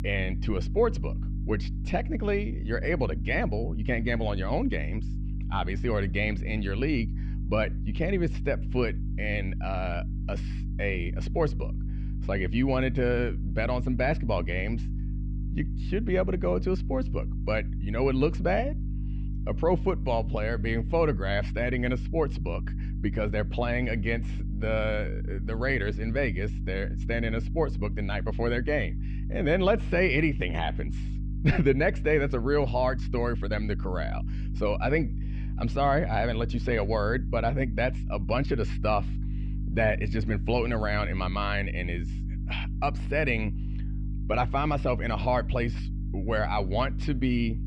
into a sports book which technically you're able to gamble. You can't gamble on your own games, obviously, or the games in your league, but you can't even step foot in uh, a, a, a sports book. It's so like if you wanted to bet on some basketball games, you should be able to go to a sports book. But you know what looks bad? A pro football player being photographed standing in a sports book because they're playing against the, the Raiders in Vegas. They're standing in a sports book the night before their game. And then let's say anything happens. The next day, that's a real hard story for them to corral. So I think, I'm sorry, I haven't let you say a word, but I think that's a bunch of the stuff that has just been floating around in my mind and is upsetting. But I find myself in a hard place where I want to be